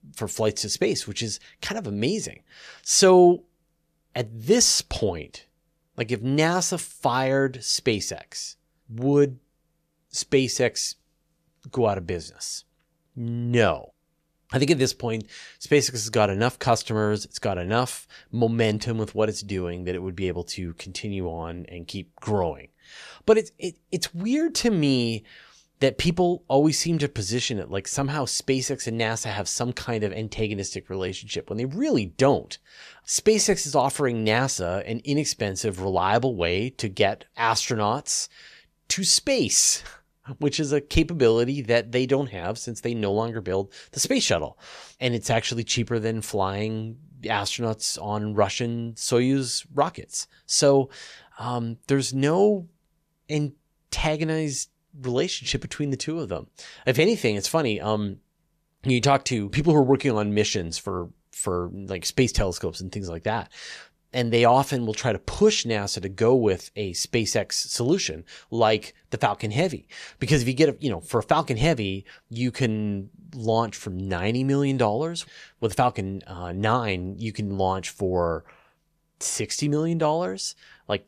for flights to space, which is kind of amazing. So at this point, like if NASA fired SpaceX, would SpaceX Go out of business? No, I think at this point SpaceX has got enough customers. It's got enough momentum with what it's doing that it would be able to continue on and keep growing. But it's it, it's weird to me that people always seem to position it like somehow SpaceX and NASA have some kind of antagonistic relationship when they really don't. SpaceX is offering NASA an inexpensive, reliable way to get astronauts to space. Which is a capability that they don't have, since they no longer build the space shuttle, and it's actually cheaper than flying astronauts on Russian Soyuz rockets. So um, there's no antagonized relationship between the two of them. If anything, it's funny. Um, you talk to people who are working on missions for for like space telescopes and things like that. And they often will try to push NASA to go with a SpaceX solution, like the Falcon Heavy, because if you get, a, you know, for a Falcon Heavy, you can launch for ninety million dollars. With Falcon uh, Nine, you can launch for sixty million dollars. Like